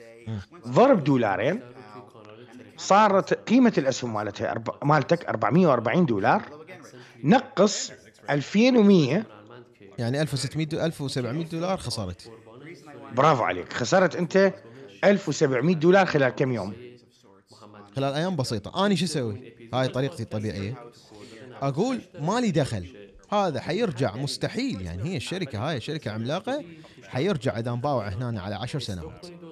م. ضرب دولارين صارت قيمه الاسهم مالتها مالتك 440 دولار نقص 2100 يعني 1600 دولار, 1700 دولار خسرت برافو عليك خسرت انت 1700 دولار خلال كم يوم خلال ايام بسيطه انا شو اسوي هاي طريقتي الطبيعيه اقول مالي دخل هذا حيرجع مستحيل يعني هي الشركه هاي شركه عملاقه حيرجع اذا باوع هنا على عشر سنوات